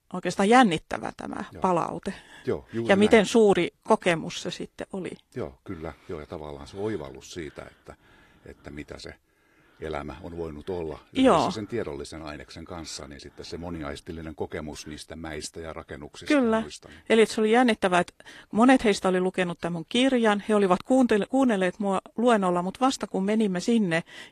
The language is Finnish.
Oikeastaan jännittävä tämä joo. palaute. Joo, juuri ja näin. miten suuri kokemus se sitten oli. Joo, kyllä. Joo, ja tavallaan se oivallus siitä, että, että mitä se elämä on voinut olla joo. sen tiedollisen aineksen kanssa, niin sitten se moniaistillinen kokemus niistä mäistä ja rakennuksista. Kyllä. Noista, niin. Eli se oli jännittävää, että monet heistä oli lukenut tämän kirjan, he olivat kuuntele- kuunnelleet mua luennolla, mutta vasta kun menimme sinne